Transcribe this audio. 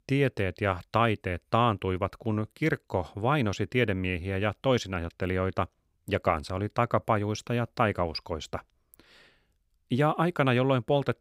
tieteet ja taiteet taantuivat, kun kirkko vainosi tiedemiehiä ja toisinajattelijoita, ja kansa oli takapajuista ja taikauskoista. Ja aikana, jolloin